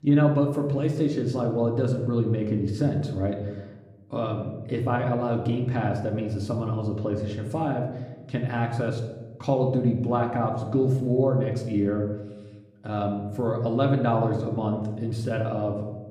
you know but for playstation it's like well it doesn't really make any sense right um if i allow game pass that means that someone who owns a playstation 5 can access call of duty black ops gulf war next year um for $11 a month instead of